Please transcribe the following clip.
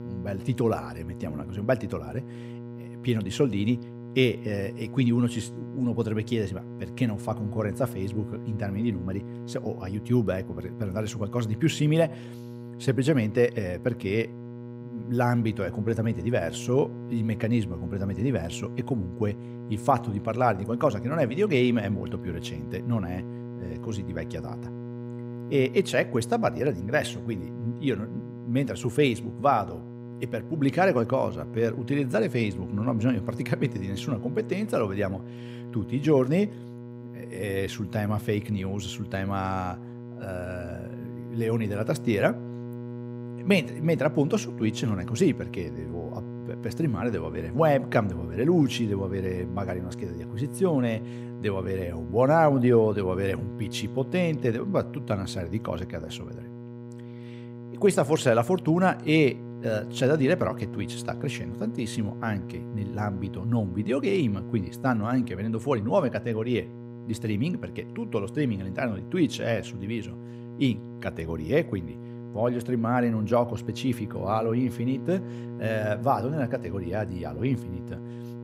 un bel titolare, una così, un bel titolare, eh, pieno di soldini, e, eh, e quindi uno, ci, uno potrebbe chiedersi, ma perché non fa concorrenza a Facebook in termini di numeri o oh, a YouTube, ecco, per, per andare su qualcosa di più simile? semplicemente eh, perché l'ambito è completamente diverso, il meccanismo è completamente diverso e comunque il fatto di parlare di qualcosa che non è videogame è molto più recente, non è eh, così di vecchia data. E, e c'è questa barriera d'ingresso, quindi io mentre su Facebook vado e per pubblicare qualcosa, per utilizzare Facebook non ho bisogno praticamente di nessuna competenza, lo vediamo tutti i giorni, eh, sul tema fake news, sul tema eh, leoni della tastiera, Mentre, mentre appunto su Twitch non è così, perché devo, per streamare devo avere webcam, devo avere luci, devo avere magari una scheda di acquisizione, devo avere un buon audio, devo avere un PC potente, devo, beh, tutta una serie di cose che adesso vedremo. E questa forse è la fortuna e eh, c'è da dire però che Twitch sta crescendo tantissimo anche nell'ambito non videogame, quindi stanno anche venendo fuori nuove categorie di streaming, perché tutto lo streaming all'interno di Twitch è suddiviso in categorie, quindi voglio streamare in un gioco specifico Halo Infinite, eh, vado nella categoria di Halo Infinite. Eh,